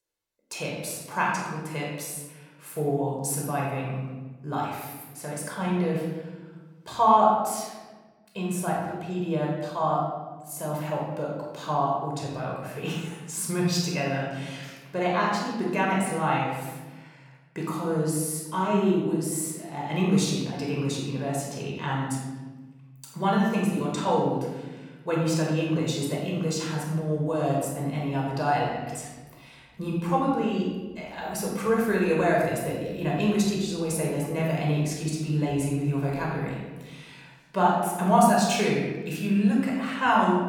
tips, practical tips for surviving life. So it's kind of part encyclopedia, part self help book, part autobiography, smushed together. But it actually began its life because I was an English student. I did English at university, and one of the things that you're told when you study English is that English has more words than any other dialect. And you probably were sort of peripherally aware of this. That you know, English teachers always say there's never any excuse to be lazy with your vocabulary. But, and whilst that's true, if you look at how